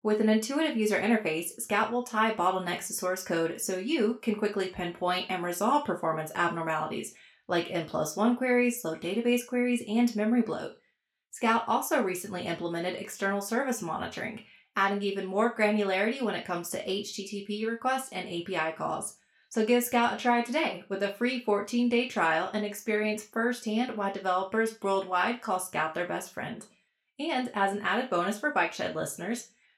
with an intuitive user interface. Scout will tie bottlenecks to source code so you can quickly pinpoint and resolve performance abnormalities. Like N1 queries, slow database queries, and memory bloat. Scout also recently implemented external service monitoring, adding even more granularity when it comes to HTTP requests and API calls. So give Scout a try today with a free 14 day trial and experience firsthand why developers worldwide call Scout their best friend. And as an added bonus for bike shed listeners,